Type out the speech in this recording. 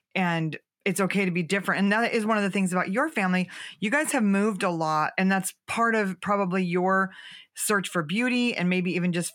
and it's okay to be different and that is one of the things about your family. You guys have moved a lot and that's part of probably your search for beauty and maybe even just